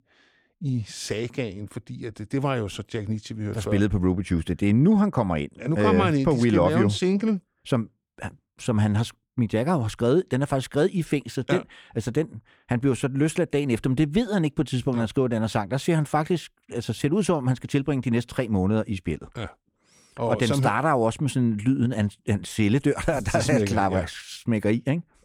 i fordi at det, det, var jo så Jack Nietzsche, Der spillede før. på Ruby Tuesday. Det er nu, han kommer ind. Ja, nu kommer øh, han ind. På de We skal you, være en Single. Som, ja, som han har... Min Jack har skrevet, den er faktisk skrevet i fængsel. Den, ja. altså den, han blev så løsladt dagen efter, men det ved han ikke på et tidspunkt, når han skriver den og sang. Der ser han faktisk, altså ser det ud som om, han skal tilbringe de næste tre måneder i spillet. Ja. Og, og den sammen... starter jo også med sådan en lyden af en celledør, der det er, smækker, er klapper, ja. smækker i, ikke?